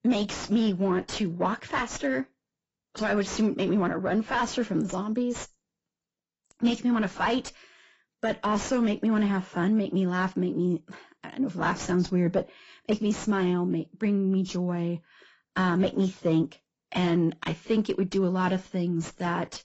makes me want to walk faster, so I would assume make me want to run faster from the zombies. Make me want to fight, but also make me want to have fun. Make me laugh. Make me—I don't know if laugh sounds weird—but make me smile. Make bring me joy. Uh, make me think. And I think it would do a lot of things that